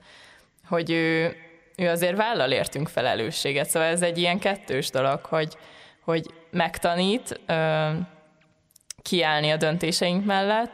hogy ő... Ő azért vállal értünk felelősséget, szóval ez egy ilyen kettős dolog, hogy, hogy megtanít uh, kiállni a döntéseink